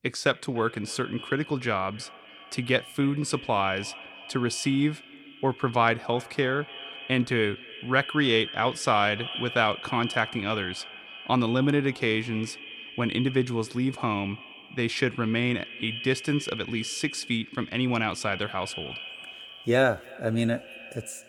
except to work in certain critical jobs, to get food and supplies, to receive or provide health care, and to recreate outside without contacting others. On the limited occasions when individuals leave home, they should remain a distance of at least six feet from anyone outside their household. Yeah, I mean, it, it's.